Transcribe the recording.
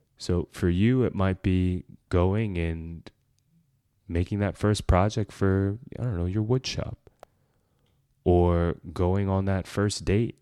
So for you, it might be going and making that first project for, I don't know, your wood shop, or going on that first date,